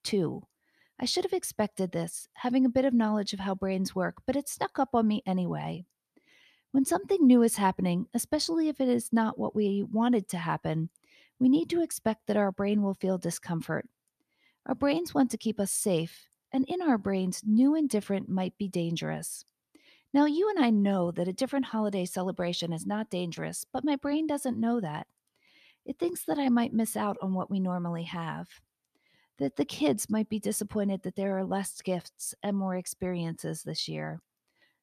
too. I should have expected this, having a bit of knowledge of how brains work, but it snuck up on me anyway. When something new is happening, especially if it is not what we wanted to happen, we need to expect that our brain will feel discomfort. Our brains want to keep us safe. And in our brains, new and different might be dangerous. Now, you and I know that a different holiday celebration is not dangerous, but my brain doesn't know that. It thinks that I might miss out on what we normally have, that the kids might be disappointed that there are less gifts and more experiences this year,